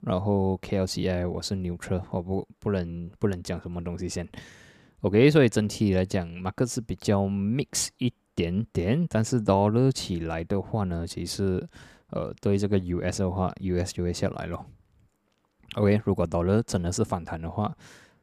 然后 KLCI 我是牛车，我不不能不能讲什么东西先。OK，所以整体来讲，马克是比较 mix 一点点，但是 Dollar 起来的话呢，其实呃，对这个 US 的话，US 就会下来咯。OK，如果 Dollar 真的是反弹的话